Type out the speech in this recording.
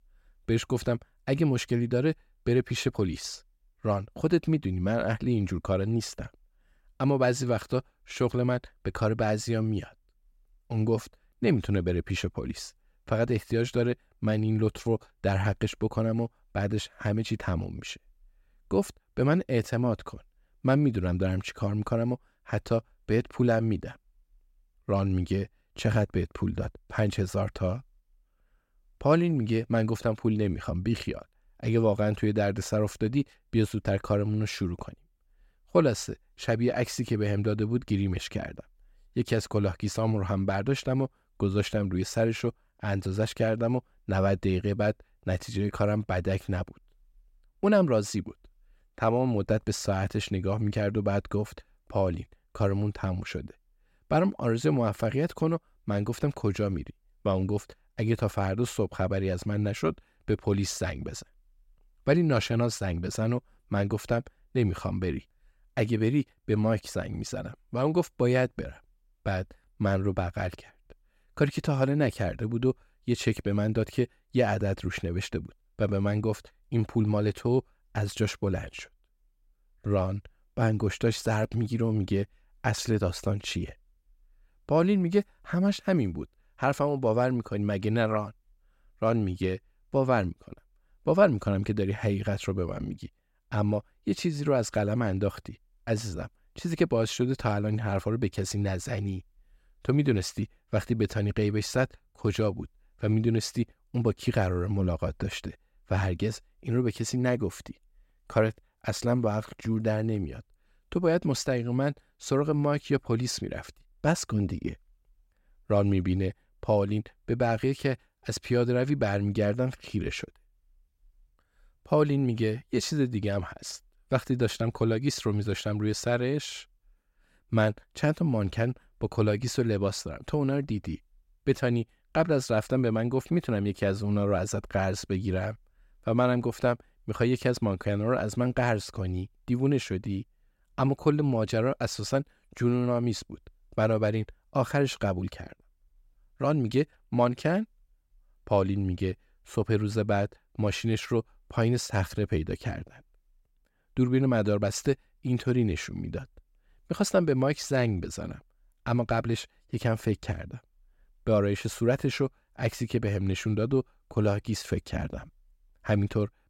بهش گفتم اگه مشکلی داره بره پیش پلیس. ران خودت میدونی من اهل اینجور کارا نیستم. اما بعضی وقتا شغل من به کار بعضی میاد. اون گفت نمیتونه بره پیش پلیس. فقط احتیاج داره من این لطف رو در حقش بکنم و بعدش همه چی تموم میشه. گفت به من اعتماد کن. من میدونم دارم چی کار میکنم و حتی بهت پولم میدم. ران میگه چقدر بهت پول داد؟ پنج هزار تا؟ پالین میگه من گفتم پول نمیخوام بیخیال. اگه واقعا توی درد سر افتادی بیا زودتر کارمون رو شروع کنیم. خلاصه شبیه عکسی که به هم داده بود گریمش کردم. یکی از گیسامون رو هم برداشتم و گذاشتم روی سرش رو اندازش کردم و 90 دقیقه بعد نتیجه کارم بدک نبود. اونم راضی بود. تمام مدت به ساعتش نگاه میکرد و بعد گفت پالین کارمون تموم شده برام آرزو موفقیت کن و من گفتم کجا میری و اون گفت اگه تا فردا صبح خبری از من نشد به پلیس زنگ بزن ولی ناشناس زنگ بزن و من گفتم نمیخوام بری اگه بری به مایک زنگ میزنم و اون گفت باید برم بعد من رو بغل کرد کاری که تا حالا نکرده بود و یه چک به من داد که یه عدد روش نوشته بود و به من گفت این پول مال تو از جاش بلند شد. ران با انگشتاش ضرب میگیره و میگه اصل داستان چیه؟ پالین میگه همش همین بود. حرفمو هم باور میکنی مگه نه ران؟ ران میگه باور میکنم. باور میکنم که داری حقیقت رو به من میگی. اما یه چیزی رو از قلم انداختی. عزیزم، چیزی که باعث شده تا الان این حرفا رو به کسی نزنی. تو میدونستی وقتی به تانی قیبش زد کجا بود و میدونستی اون با کی قرار ملاقات داشته و هرگز این رو به کسی نگفتی. کارت اصلا با جور در نمیاد تو باید من سراغ ماک یا پلیس میرفتی بس کن دیگه ران میبینه پاولین به بقیه که از پیاده روی برمیگردن خیره شده. پاولین میگه یه چیز دیگه هم هست وقتی داشتم کلاگیس رو میذاشتم روی سرش من چندتا مانکن با کلاگیس رو لباس دارم تو اونار دیدی بتانی قبل از رفتن به من گفت میتونم یکی از اونا رو ازت قرض بگیرم و منم گفتم میخوای یکی از مانکن رو از من قرض کنی دیوونه شدی اما کل ماجرا اساسا جنون بود بنابراین آخرش قبول کرد ران میگه مانکن پالین میگه صبح روز بعد ماشینش رو پایین صخره پیدا کردن دوربین مداربسته اینطوری نشون میداد میخواستم به مایک زنگ بزنم اما قبلش یکم فکر کردم به آرایش صورتش رو عکسی که به هم نشون داد و کلاه فکر کردم همینطور